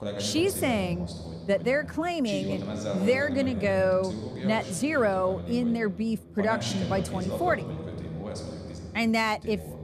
she's saying that they're claiming they're gonna go net zero in their beef production by 2040 and that if